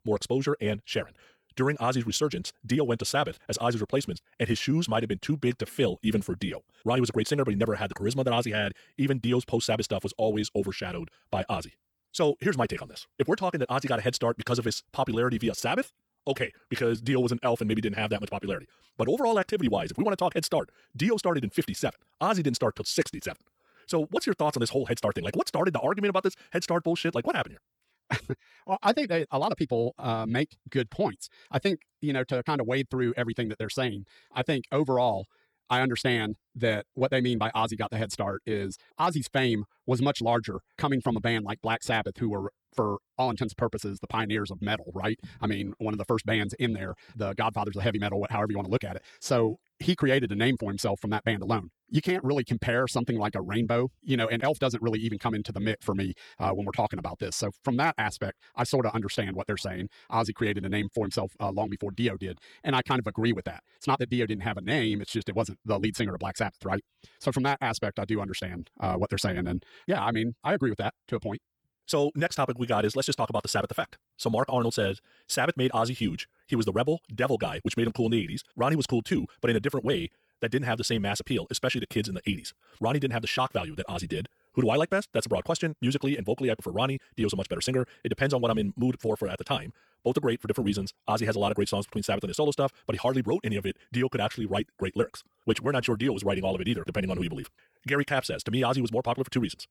more exposure, and sharon. during ozzy's resurgence, dio went to sabbath as ozzy's replacements, and his shoes might have been too big to fill even for dio. ronnie was a great singer, but he never had the charisma that ozzy had. even dio's post-sabbath stuff was always overshadowed by ozzy. So here's my take on this. If we're talking that Ozzy got a head start because of his popularity via Sabbath, okay, because Dio was an elf and maybe didn't have that much popularity. But overall, activity wise, if we want to talk head start, Dio started in 57. Ozzy didn't start till 67. So, what's your thoughts on this whole head start thing? Like, what started the argument about this head start bullshit? Like, what happened here? well, i think they, a lot of people uh, make good points. i think, you know, to kind of wade through everything that they're saying, i think overall i understand that what they mean by ozzy got the head start is ozzy's fame was much larger coming from a band like black sabbath who were for, all intents and purposes, the pioneers of metal, right? I mean, one of the first bands in there, the Godfathers of Heavy Metal, however you want to look at it. So he created a name for himself from that band alone. You can't really compare something like a rainbow. You know, and Elf doesn't really even come into the mix for me uh, when we're talking about this. So, from that aspect, I sort of understand what they're saying. Ozzy created a name for himself uh, long before Dio did. And I kind of agree with that. It's not that Dio didn't have a name, it's just it wasn't the lead singer of Black Sabbath, right? So, from that aspect, I do understand uh, what they're saying. And yeah, I mean, I agree with that to a point. So next topic we got is let's just talk about the Sabbath effect. So Mark Arnold says Sabbath made Ozzy huge. He was the rebel devil guy, which made him cool in the eighties. Ronnie was cool too, but in a different way that didn't have the same mass appeal, especially to kids in the 80s. Ronnie didn't have the shock value that Ozzy did. Who do I like best? That's a broad question. Musically and vocally, I prefer Ronnie. Dio's a much better singer. It depends on what I'm in mood for for at the time. Both are great for different reasons. Ozzy has a lot of great songs between Sabbath and his solo stuff, but he hardly wrote any of it. Dio could actually write great lyrics, which we're not sure Dio was writing all of it either, depending on who you believe. Gary Kapp says To me, Ozzy was more popular for two reasons